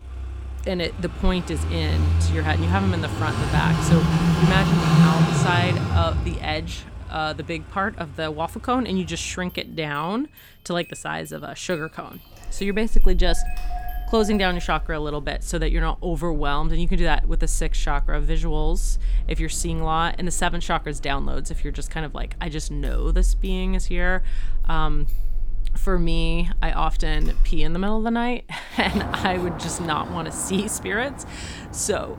and it the point is in to your head, and you have them in the front and the back. So you imagine the outside of the edge, uh, the big part of the waffle cone, and you just shrink it down to like the size of a sugar cone. So you're basically just Closing down your chakra a little bit so that you're not overwhelmed. And you can do that with the sixth chakra visuals if you're seeing a lot. And the seven chakras downloads if you're just kind of like, I just know this being is here. Um, for me, I often pee in the middle of the night and I would just not want to see spirits. So